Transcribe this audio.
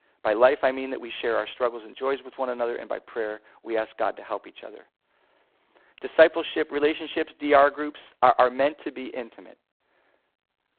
By life, I mean that we share our struggles and joys with one another. And by prayer, we ask God to help each other. Discipleship relationships, DR groups, are are meant to be intimate.